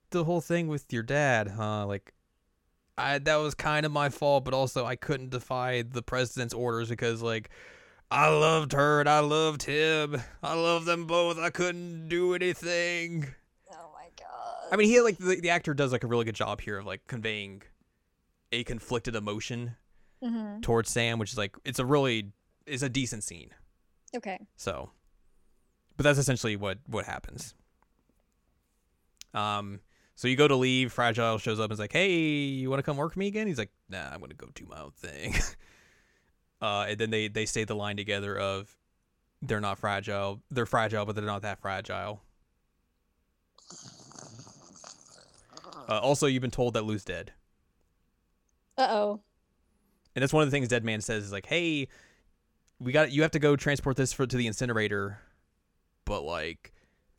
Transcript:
the whole thing with your dad huh like i that was kind of my fault but also i couldn't defy the president's orders because like i loved her and i loved him i love them both i couldn't do anything oh my god i mean he had, like the, the actor does like a really good job here of like conveying a conflicted emotion Mm-hmm. Towards Sam, which is like it's a really it's a decent scene. Okay. So, but that's essentially what what happens. Um. So you go to leave. Fragile shows up and is like, "Hey, you want to come work for me again?" He's like, "Nah, I'm gonna go do my own thing." uh. And then they they say the line together of, "They're not fragile. They're fragile, but they're not that fragile." Uh, also, you've been told that Lou's dead. Uh oh. And that's one of the things Dead Man says is like, "Hey, we got you. Have to go transport this for, to the incinerator. But like,